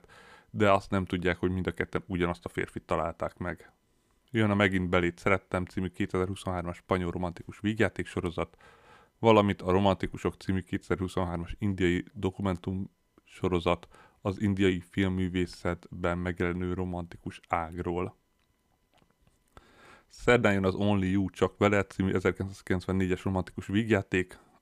de azt nem tudják, hogy mind a ketten ugyanazt a férfit találták meg. Jön a Megint belét szerettem című 2023-as spanyol romantikus vígjáték sorozat, valamint a Romantikusok című 2023-as indiai dokumentum sorozat az indiai filmművészetben megjelenő romantikus ágról. Szerdán jön az Only You csak vele, című 1994-es romantikus vígjáték,